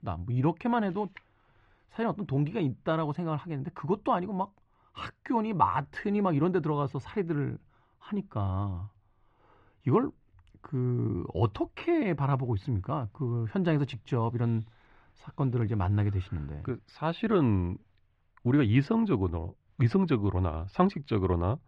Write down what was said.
뭐 이렇게만 해도 사실 어떤 동기가 있다라고 생각을 하겠는데 그것도 아니고 막 학교니 마트니 막 이런데 들어가서 사례들을 하니까 이걸 그 어떻게 바라보고 있습니까? 그 현장에서 직접 이런 사건들을 이제 만나게 되시는데 그 사실은 우리가 이성적으로, 이성적으로나 상식적으로나